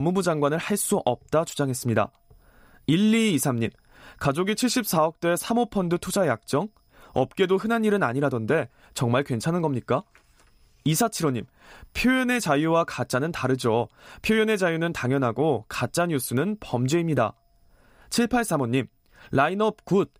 장관을 할수 없다 주장했습니다. 1, 2, 2, 3님 가족이 74억대 사모펀드 투자약정, 업계도 흔한 일은 아니라던데 정말 괜찮은 겁니까? 2, 4, 7호님 표현의 자유와 가짜는 다르죠. 표현의 자유는 당연하고 가짜뉴스는 범죄입니다. 7, 8 3호님 라인업 굿